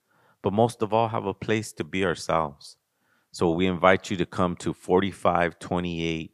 but most of all, have a place to be ourselves. So, we invite you to come to 4528